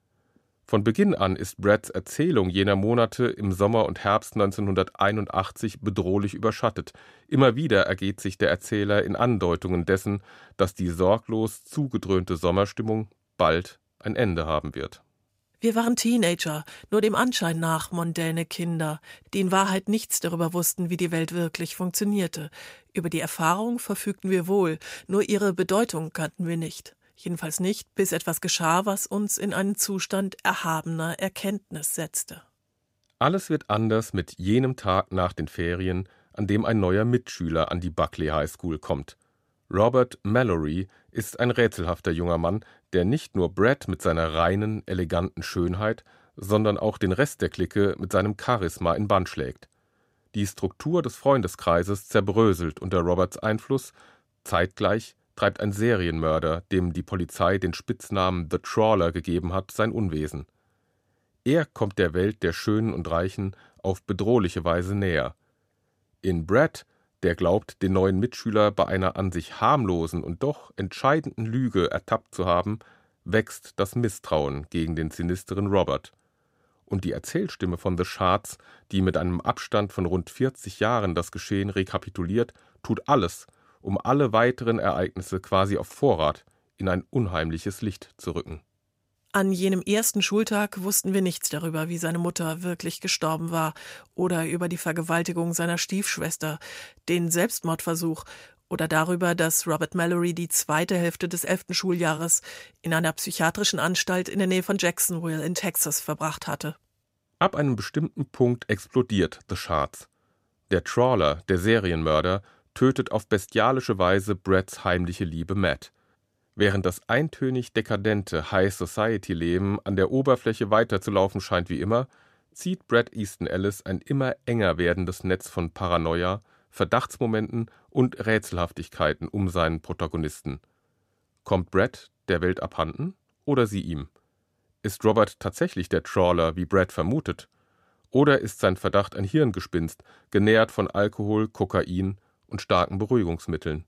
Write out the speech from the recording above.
Von Beginn an ist Brads Erzählung jener Monate im Sommer und Herbst 1981 bedrohlich überschattet. Immer wieder ergeht sich der Erzähler in Andeutungen dessen, dass die sorglos zugedröhnte Sommerstimmung bald ein Ende haben wird. Wir waren Teenager, nur dem Anschein nach mondäne Kinder, die in Wahrheit nichts darüber wussten, wie die Welt wirklich funktionierte. Über die Erfahrung verfügten wir wohl, nur ihre Bedeutung kannten wir nicht. Jedenfalls nicht, bis etwas geschah, was uns in einen Zustand erhabener Erkenntnis setzte. Alles wird anders mit jenem Tag nach den Ferien, an dem ein neuer Mitschüler an die Buckley High School kommt. Robert Mallory ist ein rätselhafter junger Mann, der nicht nur Brett mit seiner reinen, eleganten Schönheit, sondern auch den Rest der Clique mit seinem Charisma in Band schlägt. Die Struktur des Freundeskreises zerbröselt unter Roberts Einfluss, zeitgleich treibt ein Serienmörder, dem die Polizei den Spitznamen The trawler gegeben hat, sein Unwesen. Er kommt der Welt der Schönen und Reichen auf bedrohliche Weise näher. In Brett, der glaubt, den neuen Mitschüler bei einer an sich harmlosen und doch entscheidenden Lüge ertappt zu haben, wächst das Misstrauen gegen den sinisteren Robert. Und die Erzählstimme von The shards, die mit einem Abstand von rund 40 Jahren das Geschehen rekapituliert, tut alles um alle weiteren Ereignisse quasi auf Vorrat in ein unheimliches Licht zu rücken. An jenem ersten Schultag wussten wir nichts darüber, wie seine Mutter wirklich gestorben war oder über die Vergewaltigung seiner Stiefschwester, den Selbstmordversuch oder darüber, dass Robert Mallory die zweite Hälfte des elften Schuljahres in einer psychiatrischen Anstalt in der Nähe von Jacksonville in Texas verbracht hatte. Ab einem bestimmten Punkt explodiert The Shards. Der Trawler, der Serienmörder, tötet auf bestialische Weise Brads heimliche Liebe Matt. Während das eintönig dekadente High Society Leben an der Oberfläche weiterzulaufen scheint wie immer, zieht Brad Easton Ellis ein immer enger werdendes Netz von Paranoia, Verdachtsmomenten und Rätselhaftigkeiten um seinen Protagonisten. Kommt Brad der Welt abhanden oder sie ihm? Ist Robert tatsächlich der Trawler, wie Brad vermutet? Oder ist sein Verdacht ein Hirngespinst, genährt von Alkohol, Kokain, und starken Beruhigungsmitteln.